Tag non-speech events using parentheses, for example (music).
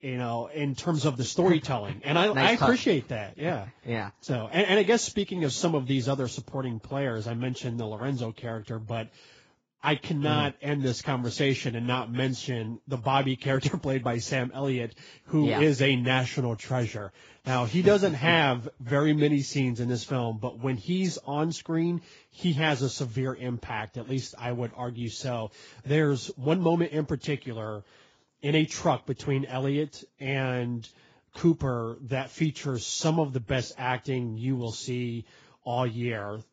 you know, in terms of the storytelling. And I (laughs) I appreciate that. Yeah. (laughs) Yeah. So, and, and I guess speaking of some of these other supporting players, I mentioned the Lorenzo character, but. I cannot mm-hmm. end this conversation and not mention the Bobby character played by Sam Elliott, who yeah. is a national treasure. Now, he doesn't have very many scenes in this film, but when he's on screen, he has a severe impact, at least I would argue so. There's one moment in particular in a truck between Elliott and Cooper that features some of the best acting you will see all year.